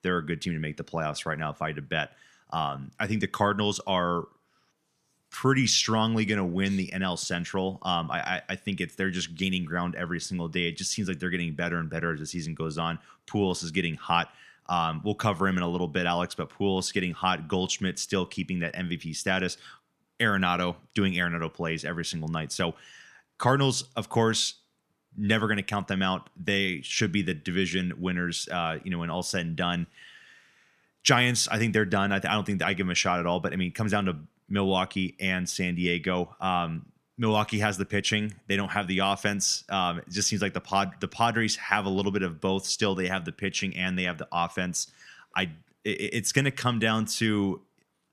they're a good team to make the playoffs right now. If I had to bet, um I think the Cardinals are pretty strongly going to win the NL Central. Um, I, I think it's they're just gaining ground every single day. It just seems like they're getting better and better as the season goes on. Pools is getting hot. Um, we'll cover him in a little bit, Alex, but Poulos getting hot. Goldschmidt still keeping that MVP status. Arenado doing Arenado plays every single night. So Cardinals, of course, never going to count them out. They should be the division winners, uh, you know, when all said and done. Giants, I think they're done. I, I don't think I give them a shot at all. But I mean, it comes down to Milwaukee and San Diego. Um, Milwaukee has the pitching; they don't have the offense. Um, it just seems like the pod, the Padres have a little bit of both. Still, they have the pitching and they have the offense. I, it, it's going to come down to